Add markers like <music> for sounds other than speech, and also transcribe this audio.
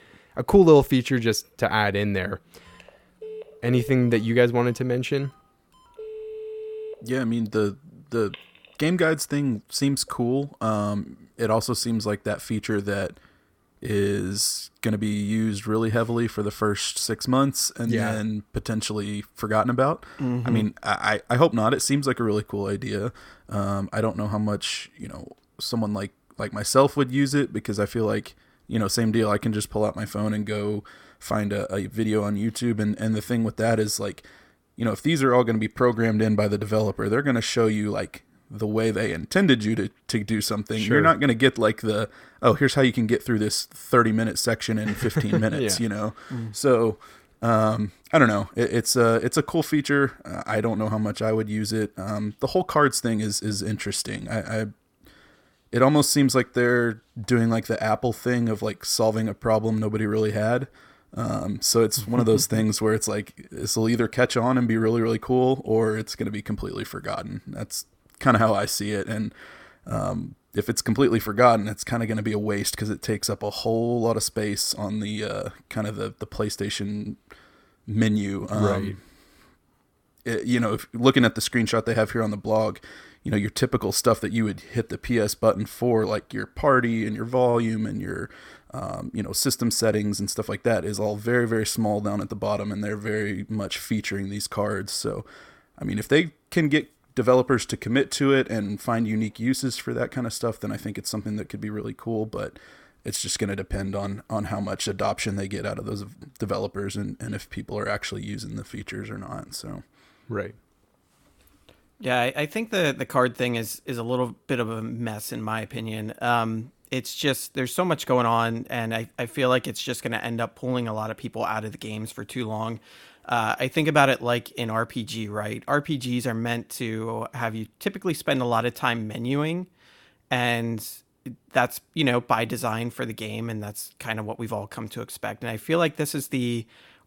a cool little feature just to add in there anything that you guys wanted to mention yeah i mean the the game guides thing seems cool um it also seems like that feature that is going to be used really heavily for the first six months and yeah. then potentially forgotten about mm-hmm. i mean I, I hope not it seems like a really cool idea um, i don't know how much you know someone like like myself would use it because i feel like you know same deal i can just pull out my phone and go find a, a video on youtube and and the thing with that is like you know if these are all going to be programmed in by the developer they're going to show you like the way they intended you to to do something, sure. you're not going to get like the oh here's how you can get through this 30 minute section in 15 minutes, <laughs> yeah. you know. Mm. So um, I don't know. It, it's a it's a cool feature. I don't know how much I would use it. Um, The whole cards thing is is interesting. I, I it almost seems like they're doing like the Apple thing of like solving a problem nobody really had. Um, so it's one of those <laughs> things where it's like this will either catch on and be really really cool or it's going to be completely forgotten. That's Kind of how I see it. And um, if it's completely forgotten, it's kind of going to be a waste because it takes up a whole lot of space on the uh, kind of the, the PlayStation menu. Um, right. It, you know, if, looking at the screenshot they have here on the blog, you know, your typical stuff that you would hit the PS button for, like your party and your volume and your, um, you know, system settings and stuff like that is all very, very small down at the bottom. And they're very much featuring these cards. So, I mean, if they can get developers to commit to it and find unique uses for that kind of stuff then i think it's something that could be really cool but it's just going to depend on on how much adoption they get out of those developers and, and if people are actually using the features or not so right yeah I, I think the the card thing is is a little bit of a mess in my opinion um it's just there's so much going on and i i feel like it's just going to end up pulling a lot of people out of the games for too long uh, I think about it like in RPG, right? RPGs are meant to have you typically spend a lot of time menuing. And that's, you know, by design for the game. And that's kind of what we've all come to expect. And I feel like this is the